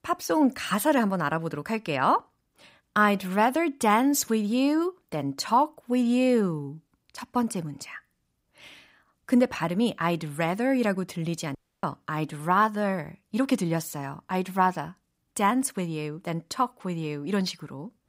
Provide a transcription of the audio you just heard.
팝송 가사를 한번 알아보도록 할게요. I'd rather dance with you than talk with you. 첫 번째 문장. 근데 발음이 I'd rather 이라고 들리지 않고요. I'd rather 이렇게 들렸어요. I'd rather dance with you than talk with you. 이런 식으로.